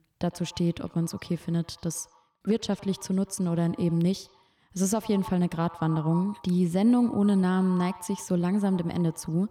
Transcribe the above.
dazu steht, ob man es okay findet, das wirtschaftlich zu nutzen oder eben nicht. Es ist auf jeden Fall eine Gratwanderung. Die Sendung ohne Namen neigt sich so langsam dem Ende zu.